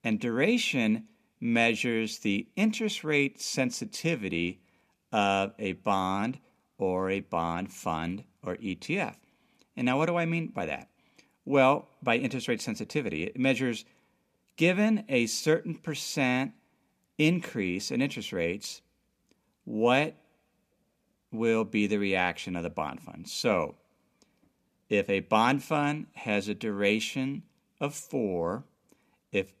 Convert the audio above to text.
And duration measures the interest rate sensitivity of a bond or a bond fund or ETF. And now, what do I mean by that? Well, by interest rate sensitivity, it measures given a certain percent increase in interest rates, what will be the reaction of the bond fund? So, if a bond fund has a duration of four, if